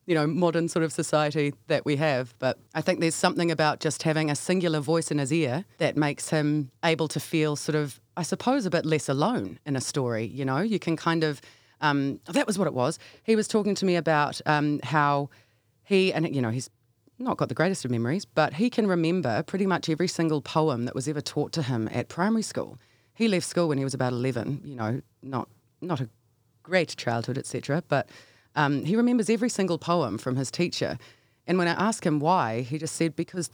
you know modern sort of society that we have, but I think there's something about just having a singular voice in his ear that makes him able to feel sort of I suppose a bit less alone in a story. You know, you can kind of um, that was what it was. He was talking to me about um, how he and you know he's not got the greatest of memories, but he can remember pretty much every single poem that was ever taught to him at primary school he left school when he was about 11, you know, not, not a great childhood, etc. but um, he remembers every single poem from his teacher. and when i asked him why, he just said, because